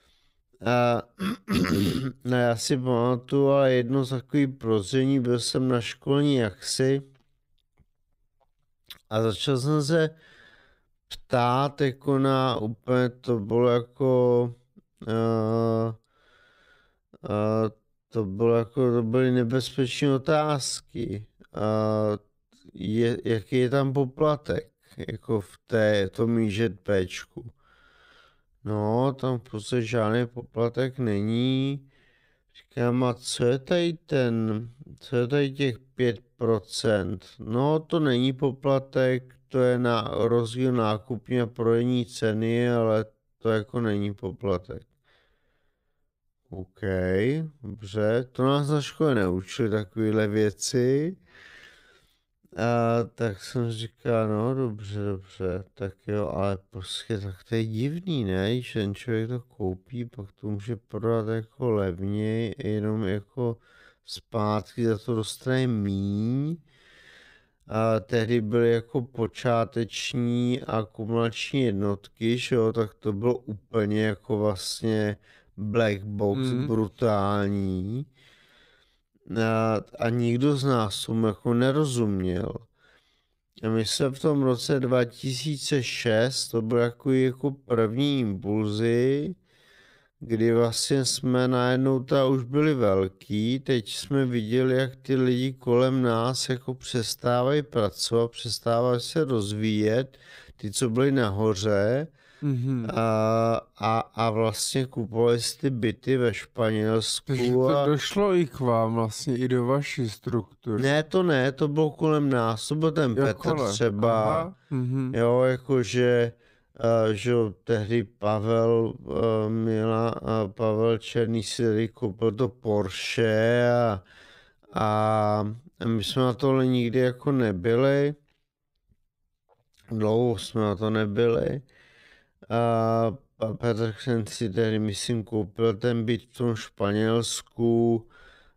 A, a já si pamatuju, ale jedno takové prozření, byl jsem na školní jaksi a začal jsem se ptát jako na úplně, to bylo jako... Uh, uh, to bylo jako to byly nebezpečné otázky. A je, jaký je tam poplatek jako v té to mížet pečku. No, tam prostě žádný poplatek není. Říkám, a co je tady ten, co je tady těch 5 No, to není poplatek, to je na rozdíl nákupní a prodejní ceny, ale to jako není poplatek. OK, dobře. To nás na škole neučili takovéhle věci. A, tak jsem říkal, no, dobře, dobře. Tak jo, ale prostě tak to je divný, ne? Že ten člověk to koupí, pak to může prodat jako levně, jenom jako zpátky za to dostane míň. Uh, tehdy byly jako počáteční akumulační jednotky, že jo? Tak to byl úplně jako vlastně black box mm. brutální. Uh, a nikdo z nás tomu jako nerozuměl. A my jsme v tom roce 2006, to byl jako, jako první impulzy kdy vlastně jsme najednou ta už byli velký, teď jsme viděli, jak ty lidi kolem nás jako přestávají pracovat, přestávají se rozvíjet, ty, co byli nahoře mm-hmm. a, a, vlastně kupovali si ty byty ve Španělsku. to, to a... došlo i k vám, vlastně i do vaší struktury. Ne, to ne, to bylo kolem nás, to ten Jokole, Petr třeba, aha, mm-hmm. jo, jakože, že tehdy Pavel, Mila, Pavel Černý si tady koupil to Porsche a, a, my jsme na tohle nikdy jako nebyli, dlouho jsme na to nebyli a, Petr Chen si tehdy, myslím, koupil ten byt v tom Španělsku